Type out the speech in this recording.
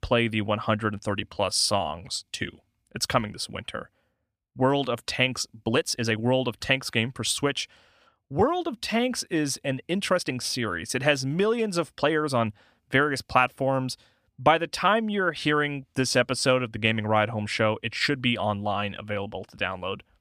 play the 130 plus songs too. It's coming this winter. World of Tanks Blitz is a World of Tanks game for Switch. World of Tanks is an interesting series. It has millions of players on various platforms. By the time you're hearing this episode of the Gaming Ride Home show, it should be online available to download.